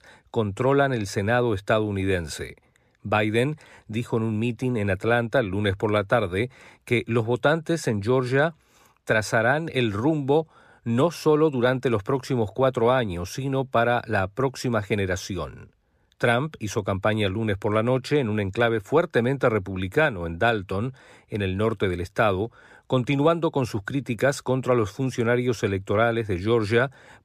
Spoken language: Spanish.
controlan el Senado estadounidense. Biden dijo en un mitin en Atlanta el lunes por la tarde que los votantes en Georgia trazarán el rumbo no solo durante los próximos cuatro años, sino para la próxima generación. Trump hizo campaña el lunes por la noche en un enclave fuertemente republicano en Dalton, en el norte del estado, continuando con sus críticas contra los funcionarios electorales de Georgia